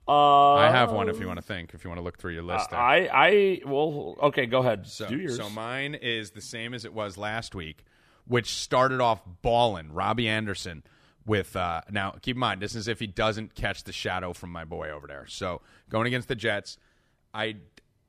Uh, I have one. If you want to think, if you want to look through your list, uh, I, I, well, okay, go ahead. So, do yours. so mine is the same as it was last week, which started off balling Robbie Anderson with. uh Now, keep in mind, this is if he doesn't catch the shadow from my boy over there. So, going against the Jets, I,